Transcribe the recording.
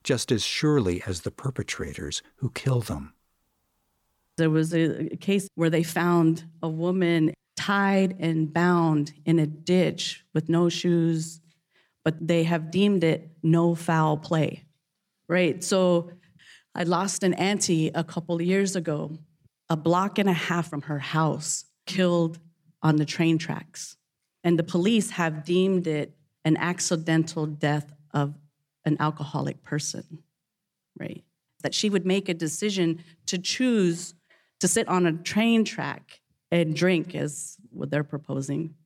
just as surely as the perpetrators who kill them there was a case where they found a woman tied and bound in a ditch with no shoes but they have deemed it no foul play right so i lost an auntie a couple of years ago a block and a half from her house killed on the train tracks and the police have deemed it an accidental death of an alcoholic person right that she would make a decision to choose to sit on a train track and drink, as what they're proposing.